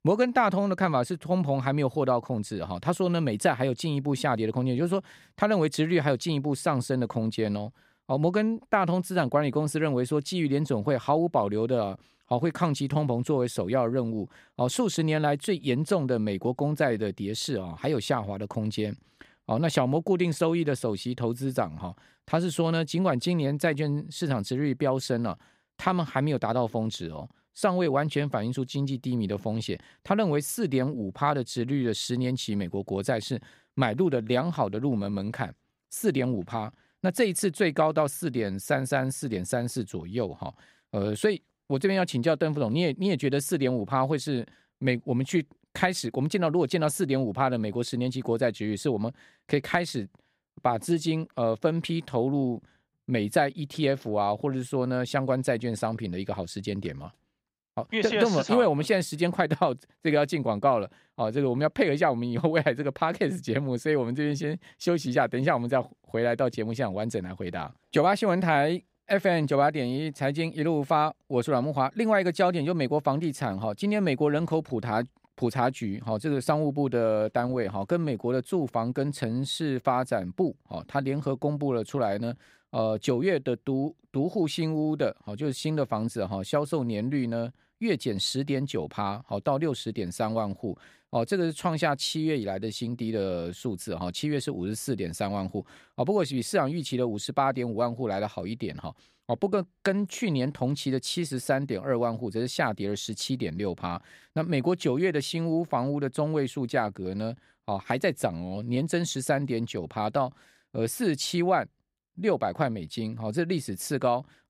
摩根大通的看法是通膨还没有获到控制哈、哦，他说呢美债还有进一步下跌的空间，就是说他认为值率还有进一步上升的空间哦,哦。摩根大通资产管理公司认为说，基于联总会毫无保留的，啊、哦，会抗击通膨作为首要任务哦。数十年来最严重的美国公债的跌势啊，还有下滑的空间哦。那小摩固定收益的首席投资长哈、哦，他是说呢，尽管今年债券市场值率飙升了、哦，他们还没有达到峰值哦。尚未完全反映出经济低迷的风险。他认为，四点五趴的值率的十年期美国国债是买入的良好的入门门槛，四点五趴，那这一次最高到四点三三、四点三四左右，哈，呃，所以我这边要请教邓副总，你也你也觉得四点五趴会是美我们去开始，我们见到如果见到四点五趴的美国十年期国债殖率，是我们可以开始把资金呃分批投入美债 ETF 啊，或者是说呢相关债券商品的一个好时间点吗？月月因为我们现在时间快到，这个要进广告了。好、啊，这个我们要配合一下，我们以后未来这个 podcast 节目，所以我们这边先休息一下，等一下我们再回来到节目现场完整来回答。九八新闻台 FM 九八点一，财经一路发，我是阮木华。另外一个焦点就是美国房地产哈，今年美国人口普查普查局哈，这个商务部的单位哈，跟美国的住房跟城市发展部哈，它联合公布了出来呢，呃，九月的独独户新屋的好，就是新的房子哈，销售年率呢。月减十点九趴，好到六十点三万户，哦，这个是创下七月以来的新低的数字，哈、哦，七月是五十四点三万户，哦，不过是比市场预期的五十八点五万户来的好一点，哈，哦，不过跟去年同期的七十三点二万户则是下跌了十七点六趴。那美国九月的新屋房屋的中位数价格呢，哦还在涨哦，年增十三点九趴，到呃四十七万。六百块美金，好、哦，这历史次高，